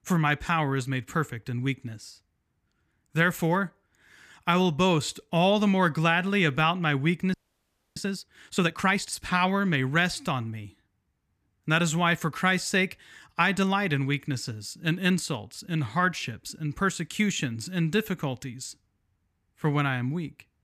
for my power is made perfect in weakness. Therefore I will boast all the more gladly about my weaknesses so that Christ's power may rest on me. And that is why for Christ's sake I delight in weaknesses in insults in hardships in persecutions and difficulties for when I am weak